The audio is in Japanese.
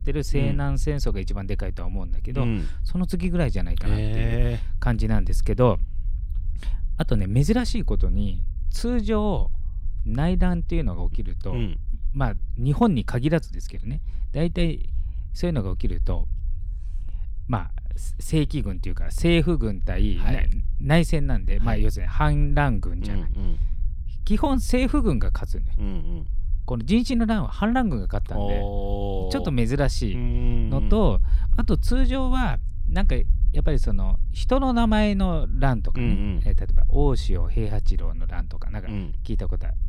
てる西南戦争が一番でかいとは思うんだけど、うん、その次ぐらいじゃないかなっていう感じなんですけど、えー、あとね珍しいことに通常内乱っていうのが起きると、うん、まあ日本に限らずですけどね大体たいそういうのが起きると、まあ、正規軍っていうか政府軍対内戦なんで、はいはいまあ、要するに反乱軍じゃない、はいうんうん、基本政府軍が勝つ、ねうんうん、この人身の乱は反乱軍が勝ったんでちょっと珍しいのと、うんうん、あと通常はなんかやっぱりその人の名前の乱とか、ねうんうん、例えば大塩平八郎の乱とかなんか聞いたこと